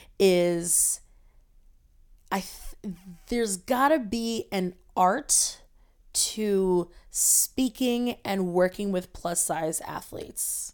is. I th- there's gotta be an art. To speaking and working with plus size athletes.